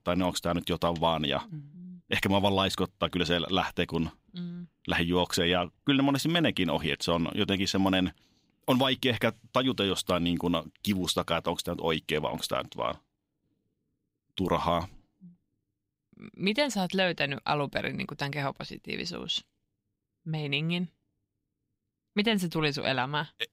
niin onko tämä nyt jotain vaan ja mm-hmm. ehkä mä vaan laiskottaa, kyllä se lähtee kun mm-hmm. lähde ja kyllä ne monesti meneekin ohi, Et se on jotenkin semmoinen, on vaikea ehkä tajuta jostain niin kuin kivustakaan, että onko tämä nyt oikea vai onko tämä nyt vaan turhaa. Miten sä oot löytänyt aluperin niin tämän kehopositiivisuus? Meiningin. Miten se tuli sun elämään?